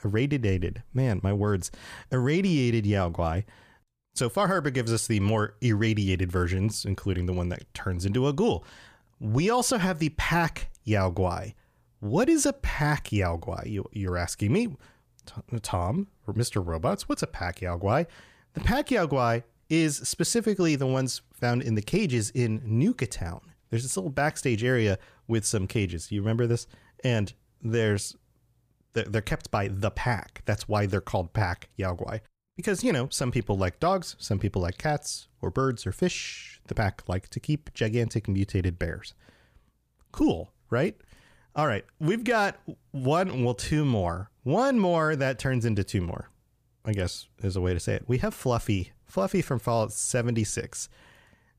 irradiated man, my words, irradiated Yaoguai. So Far Harbor gives us the more irradiated versions, including the one that turns into a ghoul. We also have the pack Yaoguai. What is a pack Yaoguai? You're asking me, Tom or Mr. Robots, what's a pack Yaoguai? The pack Yaoguai is specifically the ones found in the cages in Nuka Town. There's this little backstage area with some cages. You remember this? And there's they're kept by the pack. That's why they're called pack Yagwai. Because you know some people like dogs, some people like cats or birds or fish. The pack like to keep gigantic mutated bears. Cool, right? All right, we've got one. Well, two more. One more that turns into two more. I guess is a way to say it. We have Fluffy. Fluffy from Fallout '76.